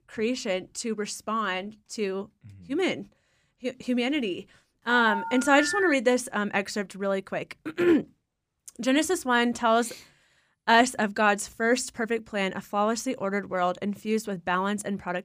creation to respond to mm-hmm. human. Humanity. Um, and so I just want to read this um, excerpt really quick. Genesis 1 tells us of God's first perfect plan, a flawlessly ordered world infused with balance and